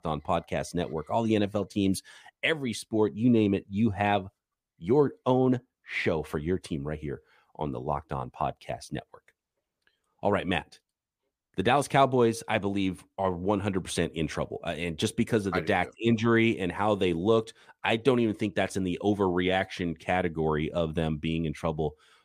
On Podcast Network. All the NFL teams, every sport, you name it, you have your own show for your team right here on the Locked On Podcast Network. All right, Matt, the Dallas Cowboys, I believe, are 100% in trouble. Uh, and just because of the Dak injury and how they looked, I don't even think that's in the overreaction category of them being in trouble.